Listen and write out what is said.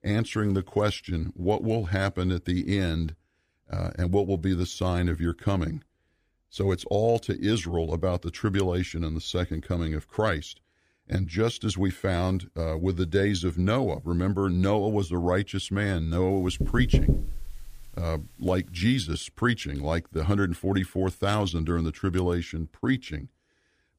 answering the question what will happen at the end uh, and what will be the sign of your coming? So it's all to Israel about the tribulation and the second coming of Christ. And just as we found uh, with the days of Noah, remember, Noah was a righteous man. Noah was preaching uh, like Jesus preaching, like the 144,000 during the tribulation preaching.